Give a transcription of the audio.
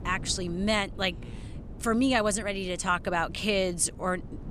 actually meant. Like mm-hmm. for me, I wasn't ready to talk about kids or